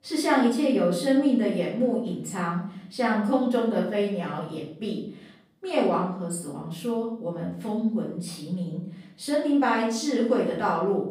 是向一切有生命的眼目隐藏，像空中的飞鸟掩蔽。灭亡和死亡说，我们风闻其名。神明白智慧的道路